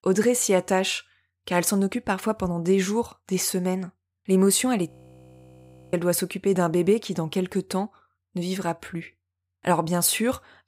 Audrey s'y attache, car elle s'en occupe parfois pendant des jours, des semaines. L'émotion elle est lorsqu'elle doit s'occuper d'un bébé qui dans quelque temps ne vivra plus. Alors bien sûr.